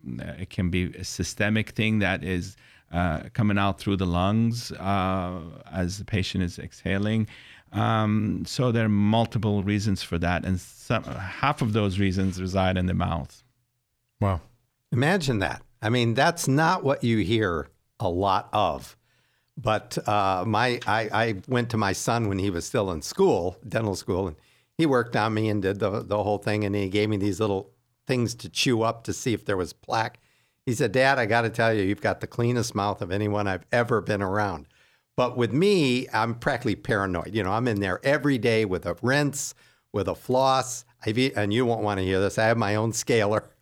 it can be a systemic thing that is uh, coming out through the lungs uh, as the patient is exhaling um, so there are multiple reasons for that and some, half of those reasons reside in the mouth well wow. imagine that I mean that's not what you hear a lot of but uh, my I, I went to my son when he was still in school dental school and he worked on me and did the, the whole thing, and he gave me these little things to chew up to see if there was plaque. He said, "Dad, I got to tell you, you've got the cleanest mouth of anyone I've ever been around." But with me, I'm practically paranoid. You know, I'm in there every day with a rinse, with a floss. i and you won't want to hear this. I have my own scaler.